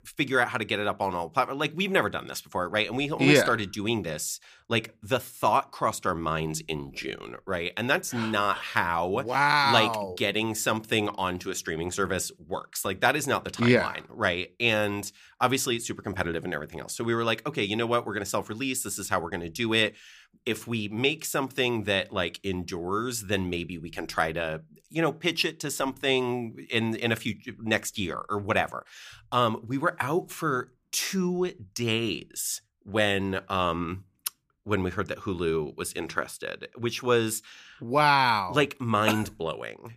figure out how to get it up on all platforms. Like we've never done this before, right? And we only yeah. started doing this. Like the thought crossed our minds in June, right? And that's not how wow. like getting something onto a streaming service works. Like, that is not the timeline, yeah. right? And obviously it's super competitive and everything else. So we were like, okay, you know what? We're gonna self-release, this is how we're gonna do it. If we make something that like endures, then maybe we can try to you know pitch it to something in in a future next year or whatever. um, we were out for two days when um when we heard that Hulu was interested, which was wow like mind blowing